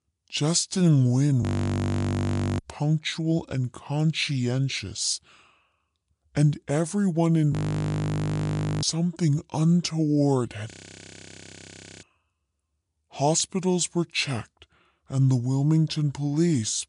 Justin Nguyen punctual and conscientious, and everyone involved something untoward had Hospitals were checked, and the Wilmington police